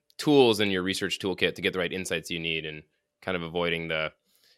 tools in your research toolkit to get the right insights you need and kind of avoiding the